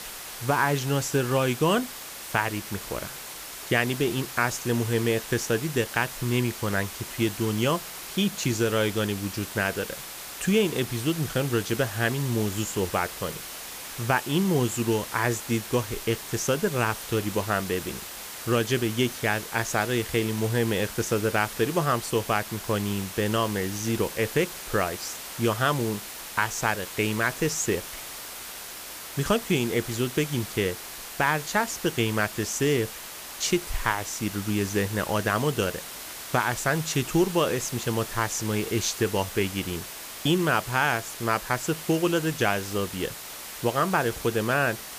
و اجناس رایگان فریب میخورن یعنی به این اصل مهم اقتصادی دقت نمی کنن که توی دنیا هیچ چیز رایگانی وجود نداره توی این اپیزود میخوایم راجع به همین موضوع صحبت کنیم و این موضوع رو از دیدگاه اقتصاد رفتاری با هم ببینیم راجع به یکی از اثرهای خیلی مهم اقتصاد رفتاری با هم صحبت میکنیم به نام Zero Effect Price یا همون اثر قیمت صفر میخوایم توی این اپیزود بگیم که برچسب قیمت صفر چه تأثیری روی ذهن آدم داره و اصلا چطور با میشه ما تصمیم اشتباه بگیریم این مبحث مبحث فوقلاد جذابیه واقعا برای خود من